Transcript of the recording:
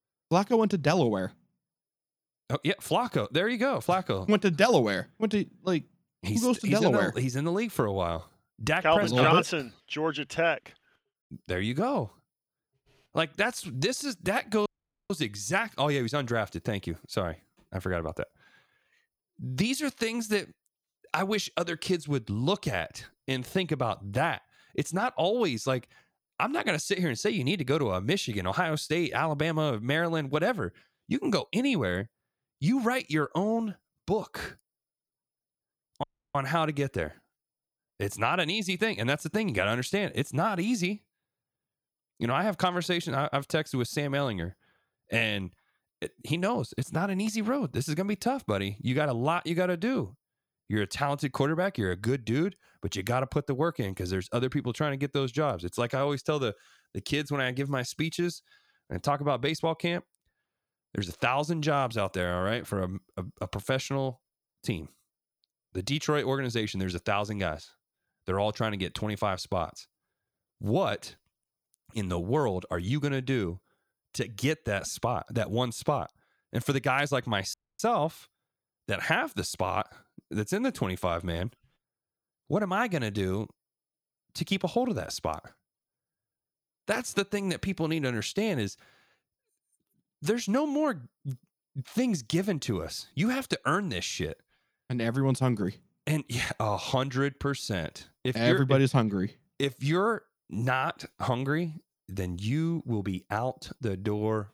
Flacco went to Delaware. Oh yeah, Flacco. There you go. Flacco he went to Delaware. Went to like he's, who goes to he's Delaware? In a, he's in the league for a while. Dak Johnson, Georgia Tech. There you go. Like that's this is that goes exact. Oh yeah, he's undrafted. Thank you. Sorry, I forgot about that. These are things that. I wish other kids would look at and think about that. It's not always like, I'm not going to sit here and say, you need to go to a Michigan, Ohio State, Alabama, Maryland, whatever. You can go anywhere. You write your own book on how to get there. It's not an easy thing. And that's the thing you got to understand. It's not easy. You know, I have conversation. I've texted with Sam Ellinger and it, he knows it's not an easy road. This is going to be tough, buddy. You got a lot you got to do. You're a talented quarterback. You're a good dude, but you gotta put the work in because there's other people trying to get those jobs. It's like I always tell the, the kids when I give my speeches and talk about baseball camp. There's a thousand jobs out there, all right, for a, a a professional team. The Detroit organization, there's a thousand guys. They're all trying to get 25 spots. What in the world are you gonna do to get that spot, that one spot? And for the guys like myself that have the spot, that's in the 25, man. What am I going to do to keep a hold of that spot? That's the thing that people need to understand is there's no more things given to us. You have to earn this shit, and everyone's hungry. And yeah, a hundred percent. If everybody's if, hungry. If you're not hungry, then you will be out the door